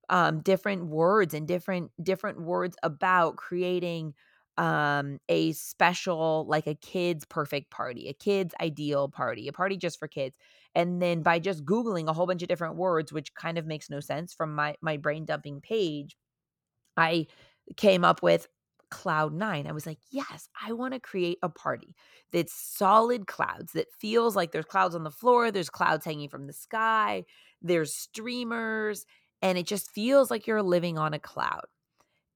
um, different words and different, different words about creating um a special like a kids perfect party a kids ideal party a party just for kids and then by just googling a whole bunch of different words which kind of makes no sense from my my brain dumping page i came up with cloud nine i was like yes i want to create a party that's solid clouds that feels like there's clouds on the floor there's clouds hanging from the sky there's streamers and it just feels like you're living on a cloud